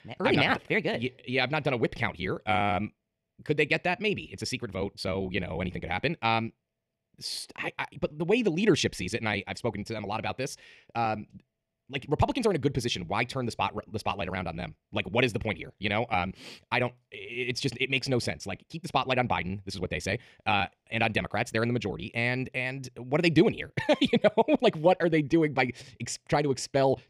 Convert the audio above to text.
early I'm not, math, d- very good. Yeah, yeah, I've not done a whip count here. Um, could they get that? Maybe it's a secret vote, so you know anything could happen. Um, I, I, but the way the leadership sees it, and I I've spoken to them a lot about this. Um, like republicans are in a good position why turn the spot re- the spotlight around on them like what is the point here you know um i don't it's just it makes no sense like keep the spotlight on biden this is what they say uh and on democrats they're in the majority and and what are they doing here you know like what are they doing by exp- try to expel